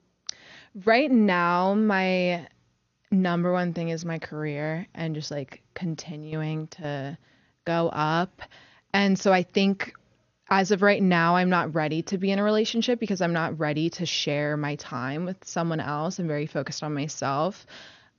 Right now, my number one thing is my career and just like continuing to go up, and so I think. As of right now, I'm not ready to be in a relationship because I'm not ready to share my time with someone else and very focused on myself.